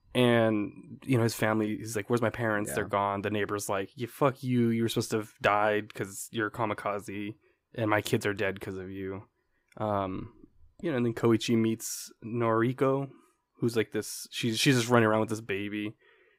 and you know his family he's like where's my parents yeah. they're gone the neighbors like you yeah, fuck you you were supposed to have died because you're a kamikaze and my kids are dead because of you um you know and then koichi meets noriko who's like this she's, she's just running around with this baby